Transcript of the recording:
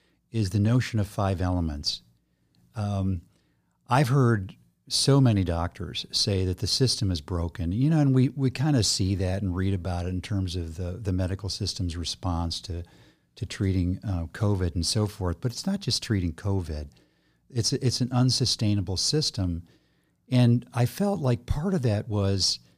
is the notion of five elements. Um, I've heard so many doctors say that the system is broken, you know, and we we kind of see that and read about it in terms of the the medical system's response to. To treating uh, COVID and so forth, but it's not just treating COVID. It's it's an unsustainable system, and I felt like part of that was